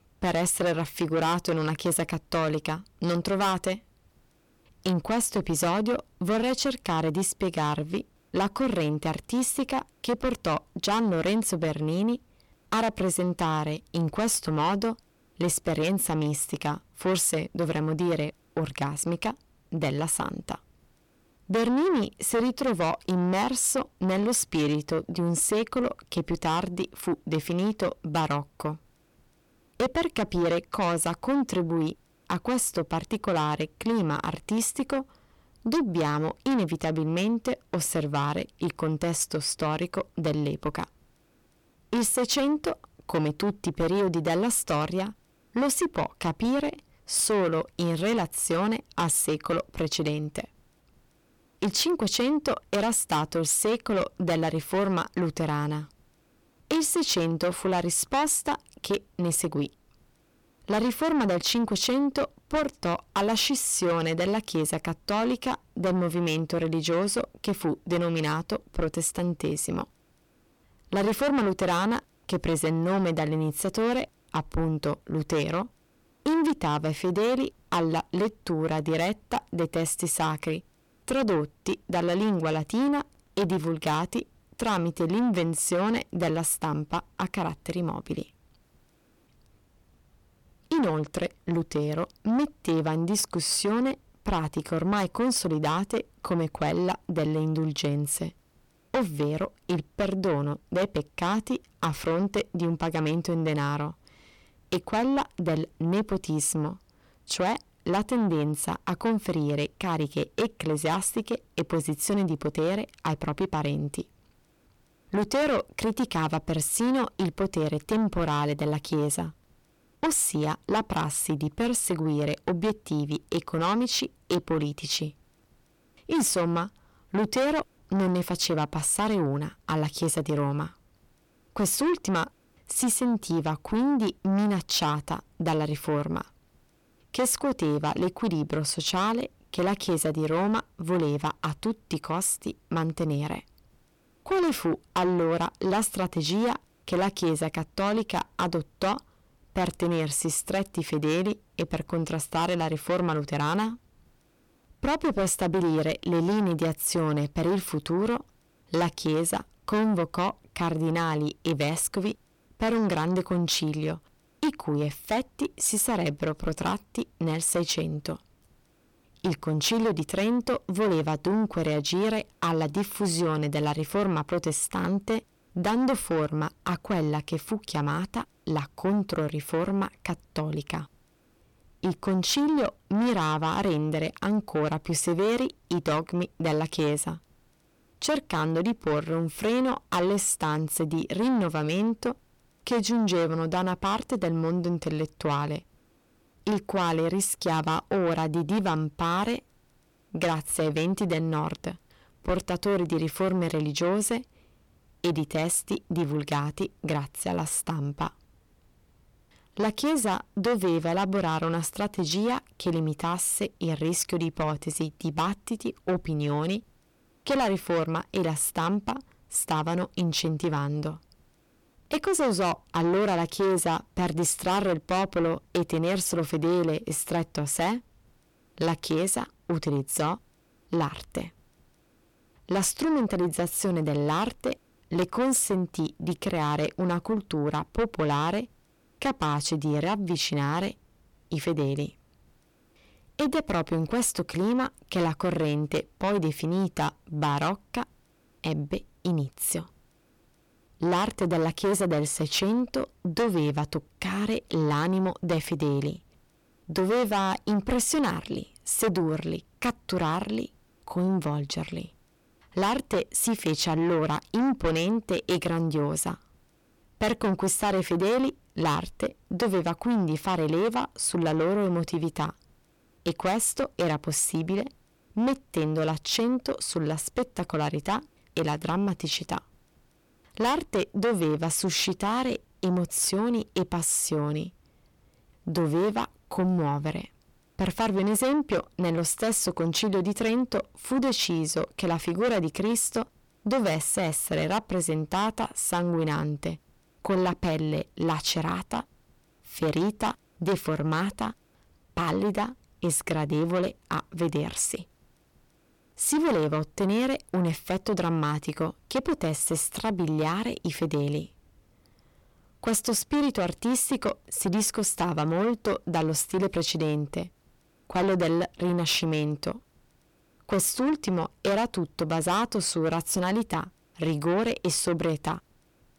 per essere raffigurato in una chiesa cattolica, non trovate? In questo episodio vorrei cercare di spiegarvi la corrente artistica che portò Gian Lorenzo Bernini a rappresentare in questo modo l'esperienza mistica, forse dovremmo dire orgasmica, della Santa. Bernini si ritrovò immerso nello spirito di un secolo che più tardi fu definito barocco. E per capire cosa contribuì a questo particolare clima artistico, dobbiamo inevitabilmente osservare il contesto storico dell'epoca. Il Seicento, come tutti i periodi della storia, lo si può capire Solo in relazione al secolo precedente. Il Cinquecento era stato il secolo della Riforma Luterana e il Seicento fu la risposta che ne seguì. La Riforma del Cinquecento portò alla scissione della Chiesa cattolica del movimento religioso che fu denominato protestantesimo. La Riforma Luterana, che prese il nome dall'iniziatore, appunto Lutero, Invitava i fedeli alla lettura diretta dei testi sacri, tradotti dalla lingua latina e divulgati tramite l'invenzione della stampa a caratteri mobili. Inoltre Lutero metteva in discussione pratiche ormai consolidate come quella delle indulgenze, ovvero il perdono dei peccati a fronte di un pagamento in denaro e quella del nepotismo, cioè la tendenza a conferire cariche ecclesiastiche e posizioni di potere ai propri parenti. Lutero criticava persino il potere temporale della Chiesa, ossia la prassi di perseguire obiettivi economici e politici. Insomma, Lutero non ne faceva passare una alla Chiesa di Roma. Quest'ultima si sentiva quindi minacciata dalla riforma, che scuoteva l'equilibrio sociale che la Chiesa di Roma voleva a tutti i costi mantenere. Quale fu allora la strategia che la Chiesa Cattolica adottò per tenersi stretti fedeli e per contrastare la riforma luterana? Proprio per stabilire le linee di azione per il futuro, la Chiesa convocò cardinali e vescovi per un grande concilio, i cui effetti si sarebbero protratti nel Seicento. Il Concilio di Trento voleva dunque reagire alla diffusione della Riforma protestante dando forma a quella che fu chiamata la Controriforma cattolica. Il Concilio mirava a rendere ancora più severi i dogmi della Chiesa, cercando di porre un freno alle stanze di rinnovamento che giungevano da una parte del mondo intellettuale, il quale rischiava ora di divampare grazie ai venti del nord, portatori di riforme religiose e di testi divulgati grazie alla stampa. La Chiesa doveva elaborare una strategia che limitasse il rischio di ipotesi, dibattiti, opinioni che la riforma e la stampa stavano incentivando. E cosa usò allora la Chiesa per distrarre il popolo e tenerselo fedele e stretto a sé? La Chiesa utilizzò l'arte. La strumentalizzazione dell'arte le consentì di creare una cultura popolare capace di ravvicinare i fedeli. Ed è proprio in questo clima che la corrente, poi definita barocca, ebbe inizio. L'arte della Chiesa del Seicento doveva toccare l'animo dei fedeli, doveva impressionarli, sedurli, catturarli, coinvolgerli. L'arte si fece allora imponente e grandiosa. Per conquistare i fedeli, l'arte doveva quindi fare leva sulla loro emotività e questo era possibile mettendo l'accento sulla spettacolarità e la drammaticità. L'arte doveva suscitare emozioni e passioni, doveva commuovere. Per farvi un esempio, nello stesso concilio di Trento fu deciso che la figura di Cristo dovesse essere rappresentata sanguinante, con la pelle lacerata, ferita, deformata, pallida e sgradevole a vedersi. Si voleva ottenere un effetto drammatico che potesse strabigliare i fedeli. Questo spirito artistico si discostava molto dallo stile precedente, quello del Rinascimento. Quest'ultimo era tutto basato su razionalità, rigore e sobrietà.